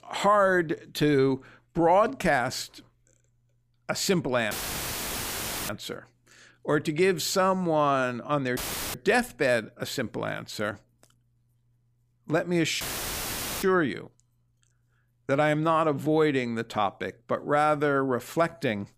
hard to broadcast a simple answer or to give someone on their deathbed a simple answer, let me assure you that I am not avoiding the topic, but rather reflecting.